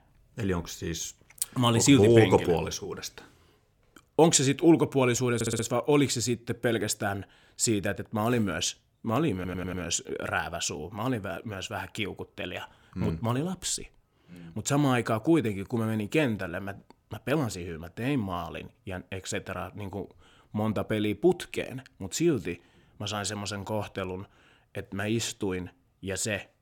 Eli onko se siis mä olin ulkopuolisuudesta? Onko se sitten ulkopuolisuudesta vai oliko se sitten pelkästään siitä, että et mä, mä olin myös... Räävä olin myös rääväsuu, mä olin myös vähän kiukuttelija. Mm. Mutta mä olin lapsi. Mutta samaan aikaan kuitenkin, kun mä menin kentälle, mä, mä pelasin hyvin, mä tein maalin, ja et cetera, niin kuin monta peliä putkeen, mutta silti mä sain semmoisen kohtelun, että mä istuin, ja se,